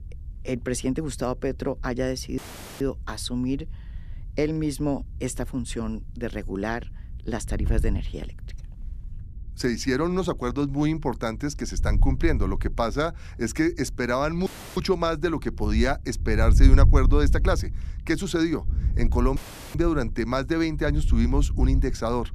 el presidente Gustavo Petro haya decidido asumir él mismo esta función de regular las tarifas de energía eléctrica? Se hicieron unos acuerdos muy importantes que se están cumpliendo. Lo que pasa es que esperaban mucho más de lo que podía esperarse de un acuerdo de esta clase. ¿Qué sucedió? En Colombia durante más de 20 años tuvimos un indexador.